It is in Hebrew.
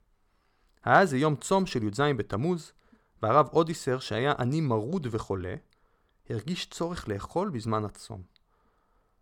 היה זה יום צום של י"ז בתמוז, והרב אודיסר, שהיה עני מרוד וחולה, הרגיש צורך לאכול בזמן הצום.